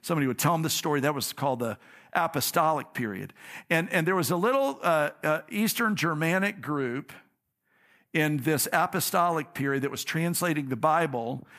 somebody would tell them the story that was called the apostolic period and and there was a little uh, uh, eastern germanic group in this apostolic period that was translating the bible